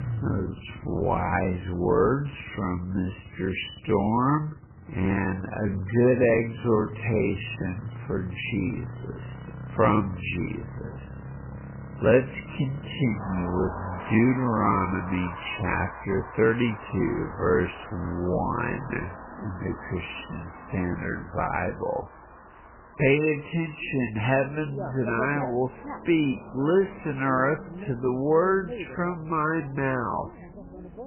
Those wise words from Mr. Storm and a good exhortation for Jesus. From Jesus. Let's continue with Deuteronomy chapter 32 verse 1 in the Christian Standard Bible. Pay attention, heavens, and I will speak; listen, earth, to the words from my mouth.